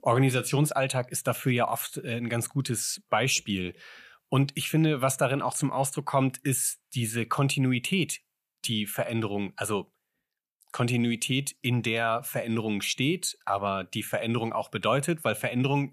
Organisationsalltag ist dafür ja oft äh, ein ganz gutes Beispiel. Und ich finde was darin auch zum Ausdruck kommt, ist diese Kontinuität, die Veränderung also, Kontinuität, in der Veränderung steht, aber die Veränderung auch bedeutet, weil Veränderung